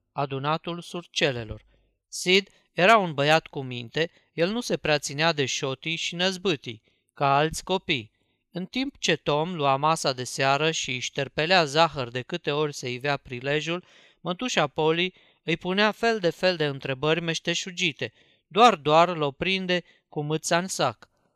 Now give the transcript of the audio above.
adunatul surcelelor. Sid era un băiat cu minte, el nu se prea ținea de șoti și năzbâtii, ca alți copii. În timp ce Tom lua masa de seară și i șterpelea zahăr de câte ori se ivea prilejul, mătușa Poli îi punea fel de fel de întrebări meșteșugite, doar doar l cu mâța în sac.